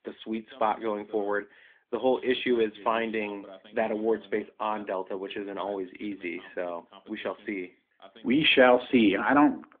the sweet spot going forward. The whole issue is finding that award space on Delta, which isn't always easy. So we shall see. We shall see. I don't